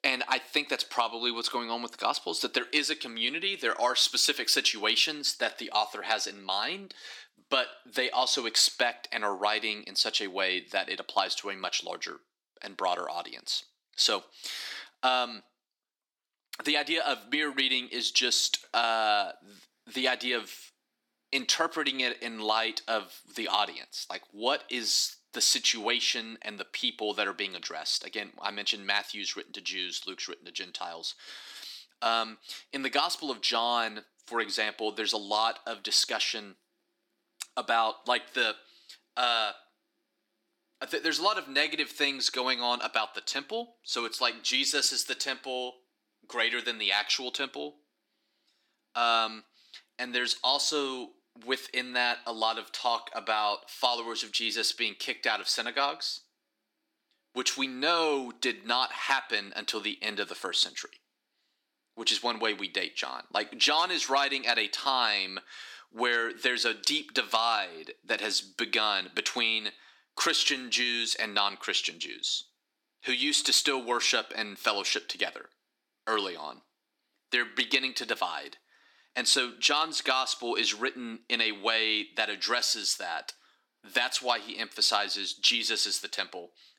and I think that's probably what's going on with the gospels that there is a community. There are specific situations that the author has in mind, but they also expect and are writing in such a way that it applies to a much larger and broader audience. So, um, the idea of mere reading is just uh, th- the idea of interpreting it in light of the audience. Like, what is the situation and the people that are being addressed? Again, I mentioned Matthew's written to Jews, Luke's written to Gentiles. Um, in the Gospel of John, for example, there's a lot of discussion about, like, the. Uh, there's a lot of negative things going on about the temple. So it's like Jesus is the temple greater than the actual temple. Um, and there's also within that a lot of talk about followers of Jesus being kicked out of synagogues, which we know did not happen until the end of the first century, which is one way we date John. Like, John is writing at a time where there's a deep divide that has begun between. Christian Jews and non-Christian Jews who used to still worship and fellowship together early on they're beginning to divide and so John's gospel is written in a way that addresses that that's why he emphasizes Jesus is the temple